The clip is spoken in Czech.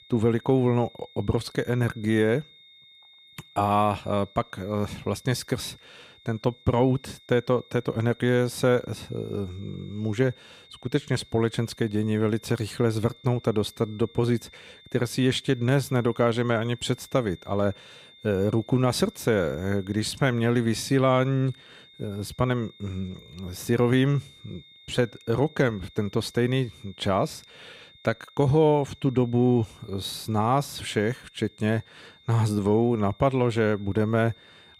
tu velikou vlnu obrovské energie, a pak vlastně skrz tento proud této, této energie se může skutečně společenské dění velice rychle zvrtnout a dostat do pozic, které si ještě dnes nedokážeme ani představit. Ale ruku na srdce, když jsme měli vysílání s panem Syrovým před rokem v tento stejný čas, tak koho v tu dobu z nás všech, včetně nás dvou, napadlo, že budeme